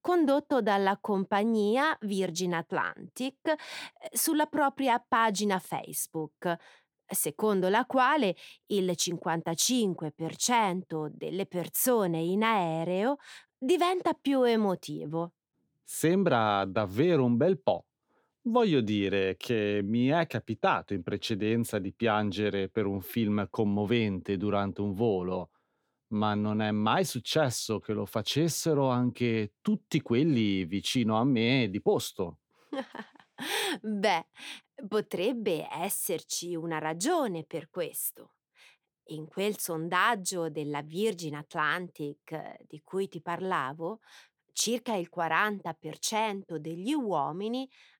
condotto dalla compagnia Virgin Atlantic sulla propria pagina Facebook, secondo la quale il 55% delle persone in aereo diventa più emotivo. Sembra davvero un bel po'. Voglio dire che mi è capitato in precedenza di piangere per un film commovente durante un volo, ma non è mai successo che lo facessero anche tutti quelli vicino a me di posto. Beh, potrebbe esserci una ragione per questo. In quel sondaggio della Virgin Atlantic di cui ti parlavo, circa il 40% degli uomini